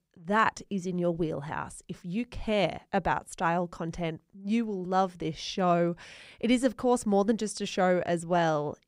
That is in your wheelhouse. If you care about style content, you will love this show. It is, of course, more than just a show, as well.